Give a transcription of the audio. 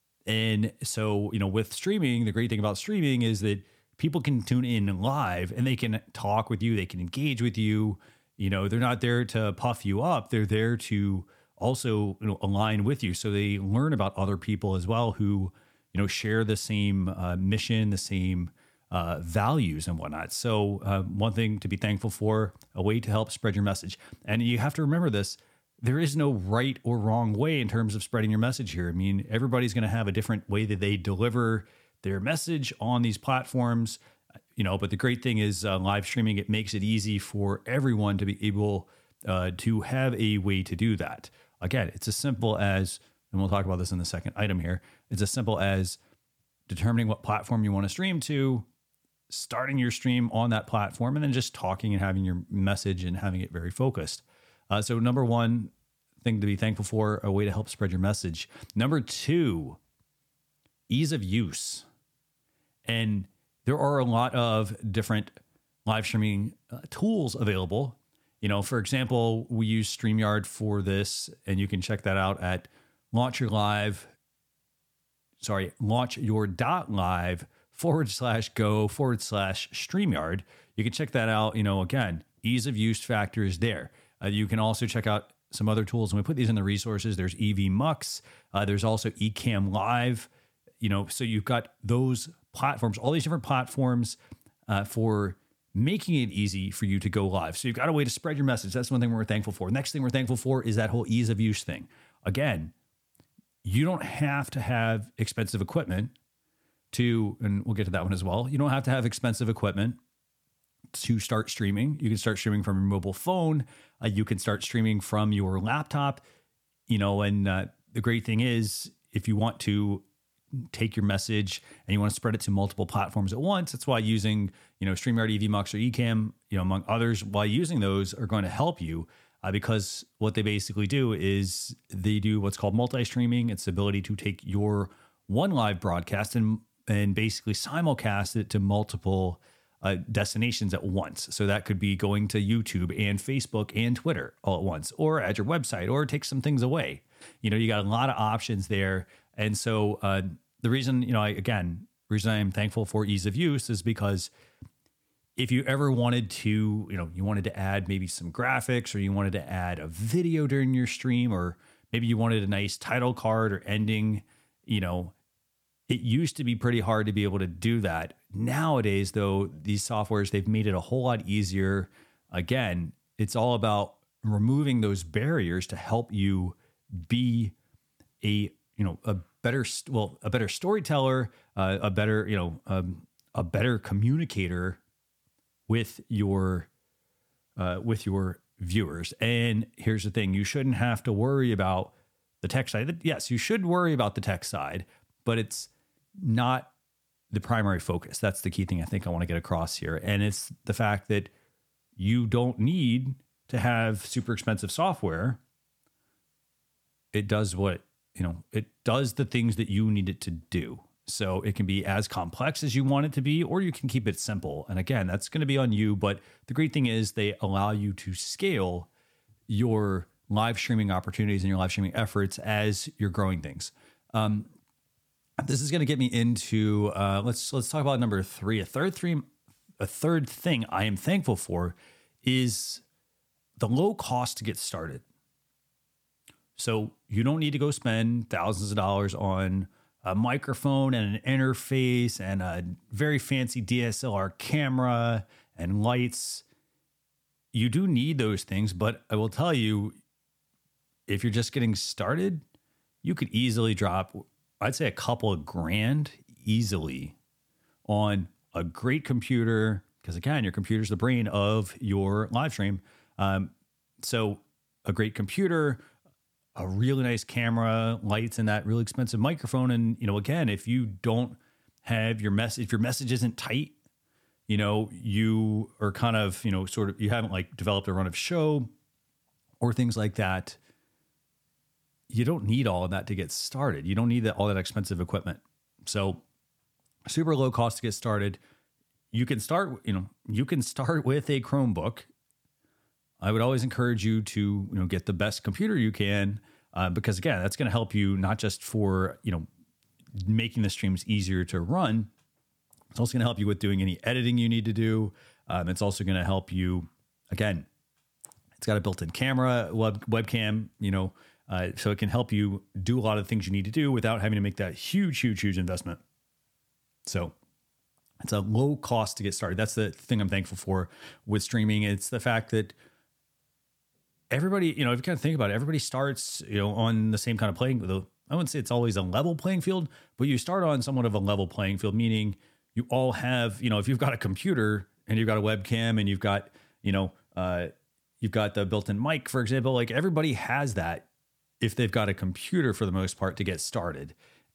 And so, you know, with streaming, the great thing about streaming is that people can tune in live and they can talk with you. They can engage with you. You know, they're not there to puff you up. They're there to also you know, align with you. So they learn about other people as well who, you know, share the same uh, mission, the same uh, values and whatnot. So uh, one thing to be thankful for, a way to help spread your message. And you have to remember this there is no right or wrong way in terms of spreading your message here i mean everybody's going to have a different way that they deliver their message on these platforms you know but the great thing is uh, live streaming it makes it easy for everyone to be able uh, to have a way to do that again it's as simple as and we'll talk about this in the second item here it's as simple as determining what platform you want to stream to starting your stream on that platform and then just talking and having your message and having it very focused uh, so number one thing to be thankful for a way to help spread your message number two ease of use and there are a lot of different live streaming uh, tools available you know for example we use streamyard for this and you can check that out at launch your live sorry launch your live forward slash go forward slash streamyard you can check that out you know again ease of use factor is there uh, you can also check out some other tools. And we put these in the resources. There's EVMUX. Uh, there's also Ecamm Live. You know, so you've got those platforms, all these different platforms uh, for making it easy for you to go live. So you've got a way to spread your message. That's one thing we're thankful for. Next thing we're thankful for is that whole ease of use thing. Again, you don't have to have expensive equipment to, and we'll get to that one as well. You don't have to have expensive equipment. To start streaming, you can start streaming from your mobile phone. Uh, you can start streaming from your laptop. You know, and uh, the great thing is, if you want to take your message and you want to spread it to multiple platforms at once, that's why using you know Streamyard, Evmux, or Ecam, you know, among others, while using those are going to help you uh, because what they basically do is they do what's called multi-streaming. It's the ability to take your one live broadcast and and basically simulcast it to multiple. Uh, destinations at once. So that could be going to YouTube and Facebook and Twitter all at once, or add your website or take some things away. You know, you got a lot of options there. And so uh, the reason, you know, I again, reason I am thankful for ease of use is because if you ever wanted to, you know, you wanted to add maybe some graphics or you wanted to add a video during your stream, or maybe you wanted a nice title card or ending, you know. It used to be pretty hard to be able to do that. Nowadays, though, these softwares, they've made it a whole lot easier. Again, it's all about removing those barriers to help you be a, you know, a better, well, a better storyteller, uh, a better, you know, um, a better communicator with your, uh, with your viewers. And here's the thing. You shouldn't have to worry about the tech side. Yes, you should worry about the tech side, but it's not the primary focus that's the key thing i think i want to get across here and it's the fact that you don't need to have super expensive software it does what you know it does the things that you need it to do so it can be as complex as you want it to be or you can keep it simple and again that's going to be on you but the great thing is they allow you to scale your live streaming opportunities and your live streaming efforts as you're growing things um this is going to get me into uh, let's let's talk about number three. A, third three, a third thing I am thankful for is the low cost to get started. So you don't need to go spend thousands of dollars on a microphone and an interface and a very fancy DSLR camera and lights. You do need those things, but I will tell you, if you're just getting started, you could easily drop. I'd say a couple of grand easily on a great computer, because again, your computer's the brain of your live stream. Um, so a great computer, a really nice camera, lights and that really expensive microphone. And, you know, again, if you don't have your message, if your message isn't tight, you know, you are kind of, you know, sort of you haven't like developed a run of show or things like that. You don't need all of that to get started. You don't need that, all that expensive equipment. So, super low cost to get started. You can start. You know, you can start with a Chromebook. I would always encourage you to you know get the best computer you can uh, because again, that's going to help you not just for you know making the streams easier to run. It's also going to help you with doing any editing you need to do. Um, it's also going to help you. Again, it's got a built-in camera, web webcam. You know. Uh, so it can help you do a lot of the things you need to do without having to make that huge, huge, huge investment. So it's a low cost to get started. That's the thing I'm thankful for with streaming. It's the fact that everybody, you know, if you kind of think about it, everybody starts, you know, on the same kind of playing the I wouldn't say it's always a level playing field, but you start on somewhat of a level playing field, meaning you all have, you know, if you've got a computer and you've got a webcam and you've got, you know, uh you've got the built-in mic, for example, like everybody has that if they've got a computer for the most part to get started.